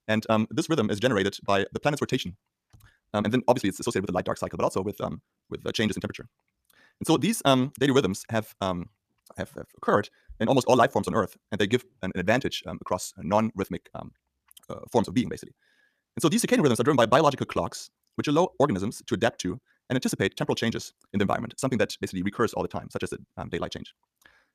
and um, this rhythm is generated by the planet's rotation. Um, and then obviously it's associated with the light dark cycle, but also with, um, with uh, changes in temperature. And so these um, daily rhythms have, um, have, have occurred in almost all life forms on Earth, and they give an, an advantage um, across non rhythmic um, uh, forms of being, basically. And so these circadian rhythms are driven by biological clocks, which allow organisms to adapt to and anticipate temporal changes in the environment, something that basically recurs all the time, such as the um, daylight change.